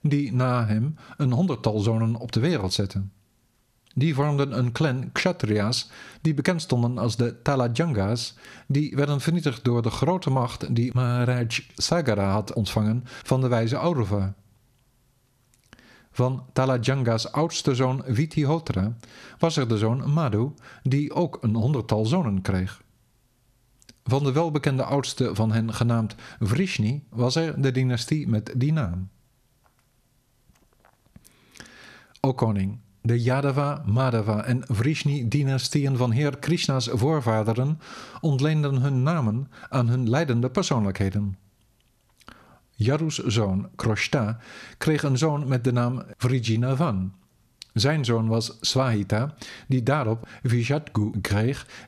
die na hem een honderdtal zonen op de wereld zette. Die vormden een clan Kshatriyas die bekend stonden als de Talajangas. Die werden vernietigd door de grote macht die Maharaj Sagara had ontvangen van de wijze Aurova. Van Talajangas oudste zoon Vitihotra was er de zoon Madhu, die ook een honderdtal zonen kreeg. Van de welbekende oudste van hen genaamd Vrishni was er de dynastie met die naam. O koning, de Yadava, Madhava en Vrishni-dynastieën van Heer Krishna's voorvaderen ontleenden hun namen aan hun leidende persoonlijkheden. Jaru's zoon Kroshta kreeg een zoon met de naam Vrijinavan. Zijn zoon was Swahita, die daarop Vishatgu kreeg,